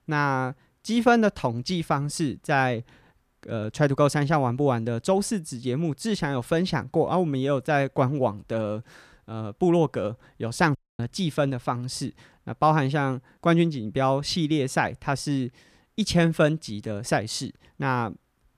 那积分的统计方式在，在呃《Try to Go》三项玩不完的周四子节目志祥有分享过，而、啊、我们也有在官网的呃部落格有上了计分的方式。那包含像冠军锦标系列赛，它是一千分级的赛事，那